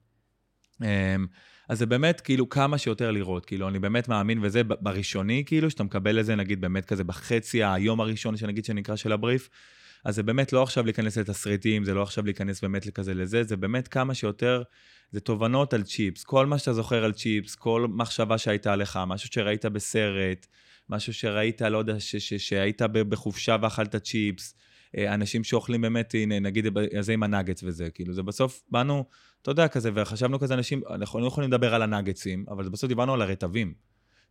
אז זה באמת כאילו כמה שיותר לראות, כאילו אני באמת מאמין וזה בראשוני כאילו, שאתה מקבל איזה נגיד באמת כזה בחצי היום הראשון שנגיד שנקרא של הבריף, אז זה באמת לא עכשיו להיכנס לתסריטים, זה לא עכשיו להיכנס באמת כזה לזה, זה באמת כמה שיותר, זה תובנות על צ'יפס, כל מה שאתה זוכר על צ'יפס, כל מחשבה שהייתה לך, משהו שראית בסרט, משהו שראית, לא יודע, שהיית ש- ש- ש- ש- ש- ש- ש- בחופשה ואכלת צ'יפס. אנשים שאוכלים באמת, הנה, נגיד, זה עם הנאגץ וזה. כאילו, זה בסוף באנו, אתה יודע, כזה, וחשבנו כזה אנשים, אנחנו לא יכולים לדבר על הנאגצים, אבל בסוף דיברנו על הרטבים.